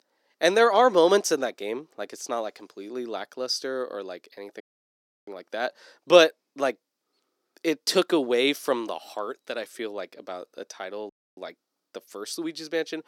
and there are moments in that game. Like, it's not, like, completely lackluster or, like, anything like that. But, like, it took away from the heart that I feel like about a title, like, the first luigi's mansion